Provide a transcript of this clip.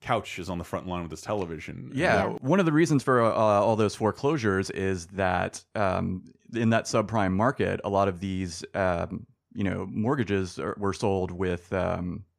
couch is on the front line with his television. Yeah. One of the reasons for uh, all those foreclosures is that um, in that subprime market, a lot of these, um, you know, mortgages are, were sold with, um,